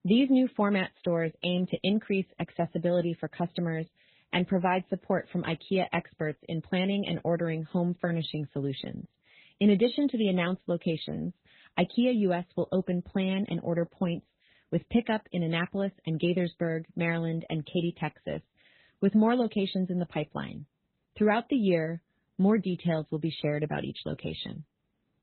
These new format stores aim to increase accessibility for customers and provide support from IKEA experts in planning and ordering home furnishing solutions. In addition to the announced locations, IKEA US will open plan and order points with pickup in Annapolis and Gaithersburg, Maryland, and Katy, Texas with more locations in the pipeline throughout the year more details will be shared about each location